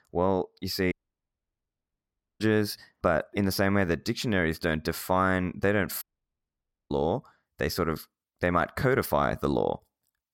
well you see judges but in the same way that dictionaries don't define they don't fully law they sort of they might codify the law